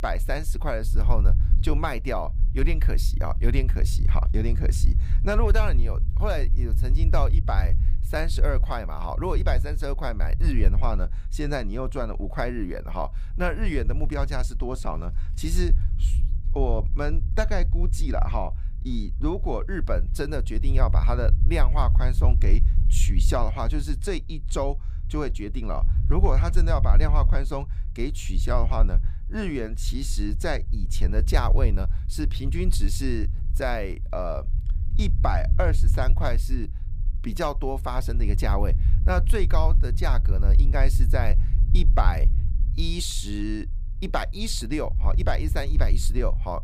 百三十块的时候呢，就卖掉。有点可惜啊，有点可惜，哈，有点可惜、啊。那如果当然你有后来有曾经到一百三十二块嘛，哈，如果一百三十二块买日元的话呢，现在你又赚了五块日元，哈，那日元的目标价是多少呢？其实我们大概估计了哈，以如果日本真的决定要把它的量化宽松给取消的话，就是这一周。就会决定了，如果他真的要把量化宽松给取消的话呢，日元其实在以前的价位呢，是平均值是在呃一百二十三块是比较多发生的一个价位，那最高的价格呢，应该是在一百一十一百一十六，好，一百一十三一百一十六，好